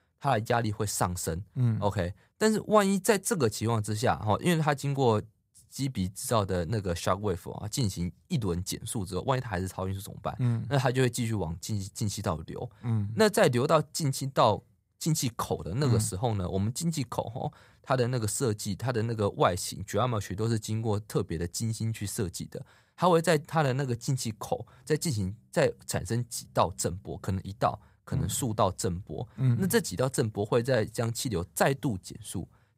它的压力会上升，嗯，OK，但是万一在这个情况之下哈，因为它经过基比制造的那个 Shock Wave 啊，进行一轮减速之后，万一它还是超音速怎么办？嗯，那它就会继续往进进气道流，嗯，那在流到进气道进气口的那个时候呢，嗯、我们进气口哈，它的那个设计，它的那个外形主要 o m 都是经过特别的精心去设计的，它会在它的那个进气口再进行再产生几道震波，可能一道。可能数道振波、嗯嗯，那这几道振波会再将气流再度减速、嗯